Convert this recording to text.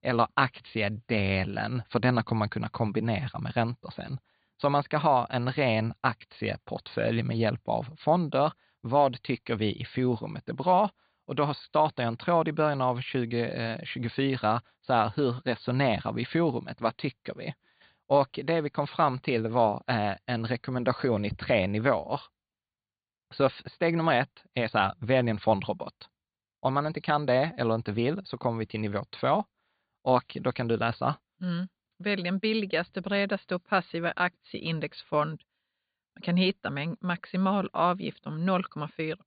eller aktiedelen, för denna kommer man kunna kombinera med räntor sen, så om man ska ha en ren aktieportfölj med hjälp av fonder, vad tycker vi i forumet är bra? Och då startar en tråd i början av 2024, eh, så här, hur resonerar vi i forumet? Vad tycker vi? Och det vi kom fram till var eh, en rekommendation i tre nivåer. Så steg nummer ett är, så här, välj en fondrobot. Om man inte kan det eller inte vill, så kommer vi till nivå två. Och då kan du läsa. Mm. Välj den billigaste, bredaste och passiva aktieindexfond man kan hitta med en maximal avgift om